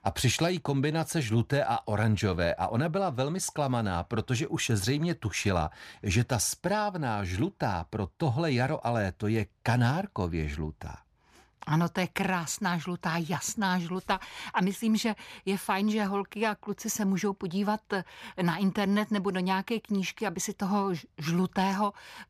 a přišla jí kombinace žluté a oranžové a ona byla velmi zklamaná, protože už zřejmě tušila, že ta správná žlutá pro tohle jaro ale to je kanárkově žlutá. Ano, to je krásná žlutá, jasná žlutá a myslím, že je fajn, že holky a kluci se můžou podívat na internet nebo do nějaké knížky, aby si toho žlutého